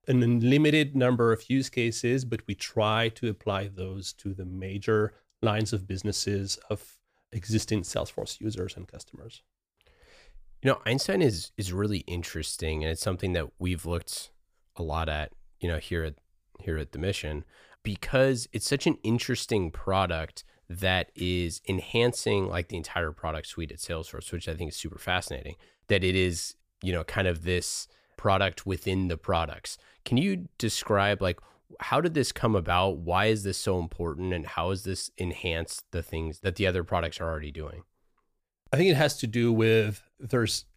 an unlimited number of use cases, but we try to apply those to the major lines of businesses of existing Salesforce users and customers. You know, Einstein is is really interesting, and it's something that we've looked a lot at you know here at here at the mission because it's such an interesting product that is enhancing like the entire product suite at Salesforce which I think is super fascinating that it is you know kind of this product within the products can you describe like how did this come about why is this so important and how has this enhanced the things that the other products are already doing I think it has to do with there's